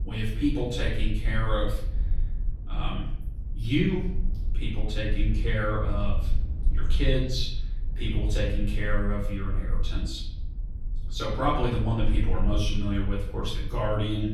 we have people taking care of um, you people taking care of your kids people taking care of your inheritance so probably the one that people are most familiar with of course the guardian